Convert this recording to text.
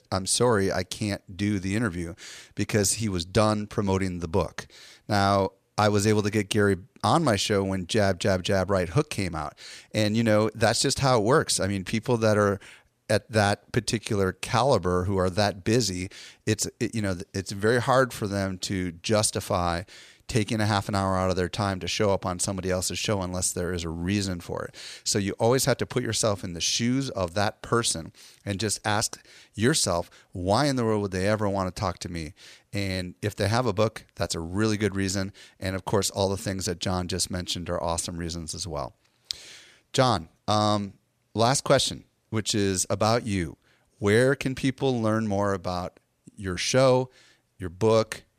"I'm sorry, I can't do the interview because he was done promoting the book." Now, I was able to get Gary on my show when Jab Jab Jab Right Hook came out. And you know, that's just how it works. I mean, people that are at that particular caliber, who are that busy? It's it, you know it's very hard for them to justify taking a half an hour out of their time to show up on somebody else's show unless there is a reason for it. So you always have to put yourself in the shoes of that person and just ask yourself why in the world would they ever want to talk to me? And if they have a book, that's a really good reason. And of course, all the things that John just mentioned are awesome reasons as well. John, um, last question. Which is about you. Where can people learn more about your show, your book,